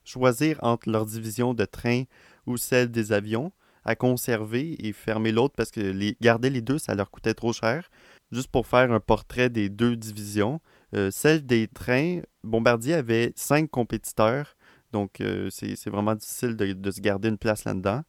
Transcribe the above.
choisir entre leur division de train ou celle des avions à conserver et fermer l'autre parce que les... garder les deux, ça leur coûtait trop cher, juste pour faire un portrait des deux divisions. Euh, celle des trains. Bombardier avait cinq compétiteurs, donc euh, c'est, c'est vraiment difficile de, de se garder une place là-dedans.